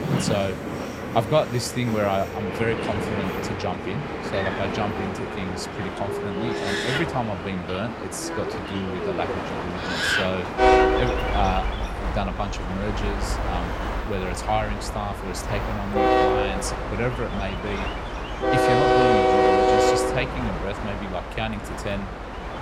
so I've got this thing where I, I'm very confident to jump in so like I jump into things pretty confidently and every time I've been burnt it's got to do with a lack of due diligence so uh we've done a bunch of mergers um, whether it's hiring staff or it's taking on new clients whatever it may be if you're not doing your due diligence just taking a breath maybe like counting to 10